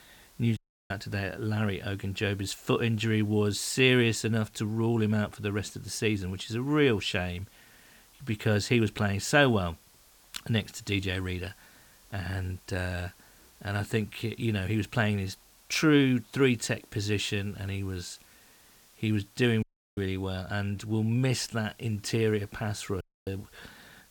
news out today that larry ogan foot injury was serious enough to rule him out for the rest of the season which is a real shame because he was playing so well next to dj reader and uh, and I think you know he was playing his true three tech position, and he was he was doing really well. And we'll miss that interior pass rush. The